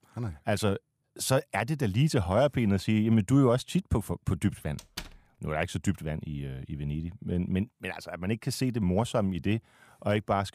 Ah, nej. Altså, så er det da lige til højre ben at sige, jamen, du er jo også tit på, for, på dybt vand. Nu er der ikke så dybt vand i, uh, i Venedig. Men, men, men altså, at man ikke kan se det morsomme i det, og ikke bare